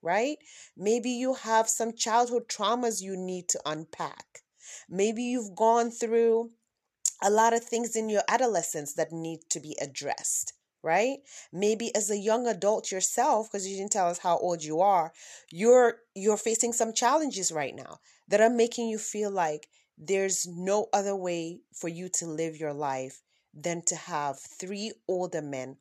right? Maybe you have some childhood traumas you need to unpack. Maybe you've gone through a lot of things in your adolescence that need to be addressed, right? Maybe as a young adult yourself because you didn't tell us how old you are, you're you're facing some challenges right now that are making you feel like there's no other way for you to live your life. Than to have three older men